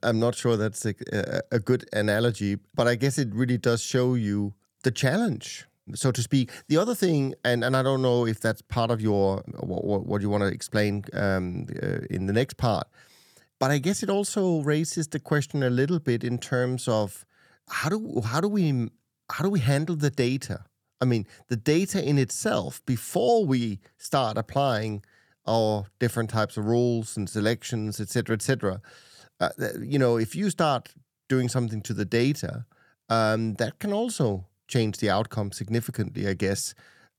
I'm not sure that's a, a, a good analogy, but I guess it really does show you the challenge, so to speak. The other thing, and and I don't know if that's part of your what, what you want to explain um, in the next part. But I guess it also raises the question a little bit in terms of how do how do we how do we handle the data? I mean, the data in itself before we start applying our different types of rules and selections, et cetera, et cetera. Uh, you know, if you start doing something to the data, um, that can also change the outcome significantly. I guess,